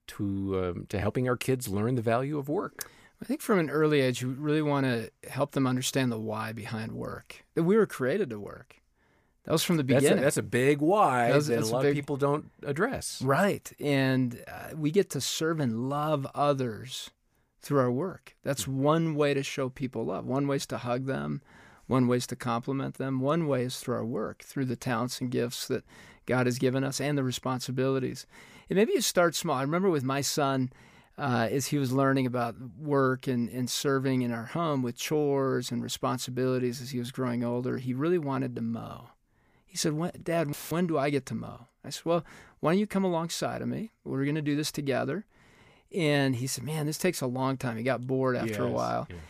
to, um, to helping our kids learn the value of work? I think from an early age, you really want to help them understand the why behind work, that we were created to work. That was from the beginning. That's a, that's a big why that's, that's that a lot a big, of people don't address. Right. And uh, we get to serve and love others through our work. That's mm-hmm. one way to show people love. One way is to hug them, one way is to compliment them, one way is through our work, through the talents and gifts that God has given us and the responsibilities. And maybe you start small. I remember with my son, uh, as he was learning about work and, and serving in our home with chores and responsibilities as he was growing older, he really wanted to mow. He said, Dad, when do I get to mow? I said, Well, why don't you come alongside of me? We're going to do this together. And he said, Man, this takes a long time. He got bored after yes, a while.